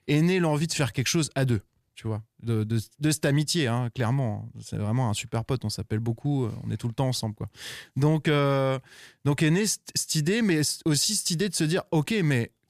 est née l'envie de faire quelque chose à deux, tu vois, de, de, de cette amitié, hein, clairement. Hein, c'est vraiment un super pote, on s'appelle beaucoup, on est tout le temps ensemble, quoi. Donc, euh, donc est née cette idée, mais aussi cette idée de se dire, ok, mais.